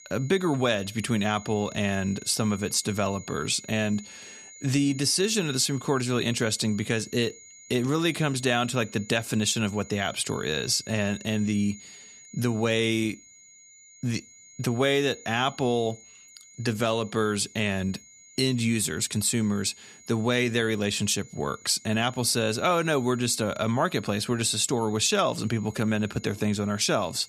a bigger wedge between apple and some of its developers and the decision of the supreme court is really interesting because it it really comes down to like the definition of what the app store is and, and the the way the, the way that apple Developers and end users, consumers, the way their relationship works. And Apple says, oh, no, we're just a, a marketplace. We're just a store with shelves, and people come in and put their things on our shelves.